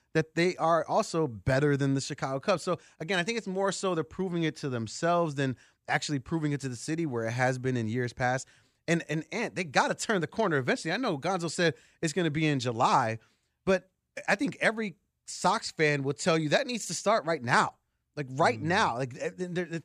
that they are also better than the chicago cubs so again i think it's more so they're proving it to themselves than actually proving it to the city where it has been in years past and and and they gotta turn the corner eventually i know gonzo said it's gonna be in july but i think every sox fan will tell you that needs to start right now like right mm. now like the, the,